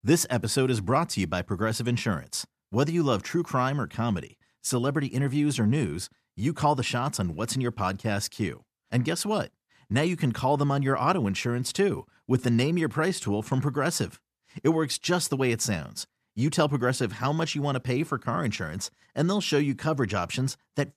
This episode is brought to you by Progressive Insurance. Whether you love true crime or comedy, celebrity interviews or news, you call the shots on what's in your podcast queue. And guess what? Now you can call them on your auto insurance too with the Name Your Price tool from Progressive. It works just the way it sounds. You tell Progressive how much you want to pay for car insurance, and they'll show you coverage options that